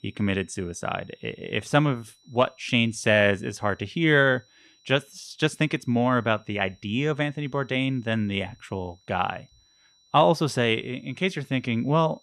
he committed suicide. If some of what Shane says is hard to hear... Just, just think it's more about the idea of Anthony Bourdain than the actual guy. I'll also say, in case you're thinking, well,